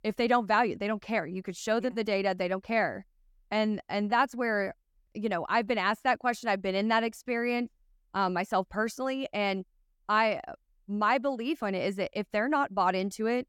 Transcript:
if they don't value it, they don't care you could show them yeah. the data they don't care and and that's where you know i've been asked that question i've been in that experience um, myself personally and i my belief on it is that if they're not bought into it